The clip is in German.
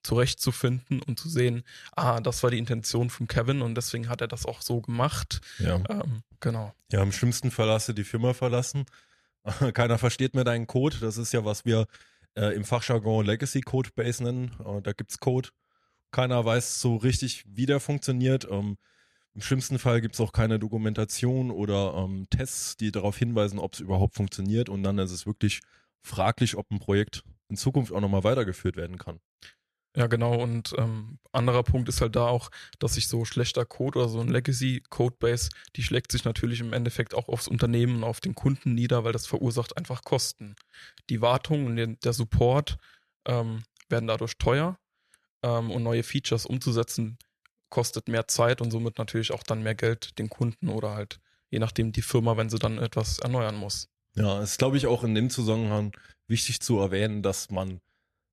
zurechtzufinden und zu sehen, ah, das war die Intention von Kevin und deswegen hat er das auch so gemacht. Ja. Ähm, genau. Ja, am schlimmsten verlasse die Firma verlassen. Keiner versteht mehr deinen Code. Das ist ja, was wir äh, im Fachjargon Legacy Code Base nennen. Äh, da gibt's Code. Keiner weiß so richtig, wie der funktioniert. Ähm, Im schlimmsten Fall gibt es auch keine Dokumentation oder ähm, Tests, die darauf hinweisen, ob es überhaupt funktioniert. Und dann ist es wirklich fraglich, ob ein Projekt in Zukunft auch nochmal weitergeführt werden kann. Ja, genau. Und ähm, anderer Punkt ist halt da auch, dass sich so schlechter Code oder so ein Legacy-Codebase, die schlägt sich natürlich im Endeffekt auch aufs Unternehmen, und auf den Kunden nieder, weil das verursacht einfach Kosten. Die Wartung und der Support ähm, werden dadurch teuer. Und neue Features umzusetzen, kostet mehr Zeit und somit natürlich auch dann mehr Geld den Kunden oder halt je nachdem die Firma, wenn sie dann etwas erneuern muss. Ja, ist glaube ich auch in dem Zusammenhang wichtig zu erwähnen, dass man